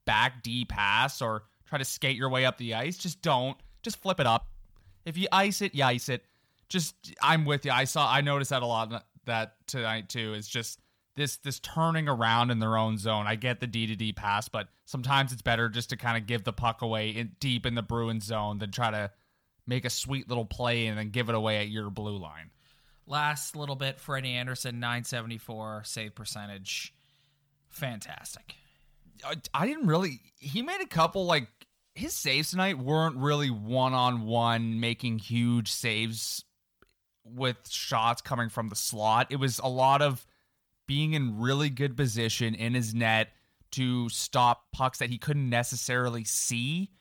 back d pass or try to skate your way up the ice just don't just flip it up if you ice it you ice it just i'm with you i saw i noticed that a lot that tonight too is just this, this turning around in their own zone. I get the D to D pass, but sometimes it's better just to kind of give the puck away in deep in the Bruin zone than try to make a sweet little play and then give it away at your blue line. Last little bit, Freddie Anderson, 974 save percentage. Fantastic. I, I didn't really. He made a couple, like, his saves tonight weren't really one on one making huge saves with shots coming from the slot. It was a lot of. Being in really good position in his net to stop pucks that he couldn't necessarily see